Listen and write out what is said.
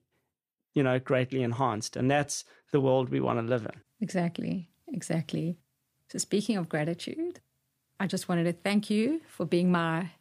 you know, greatly enhanced. And that's the world we want to live in. Exactly, exactly. So speaking of gratitude, I just wanted to thank you for being my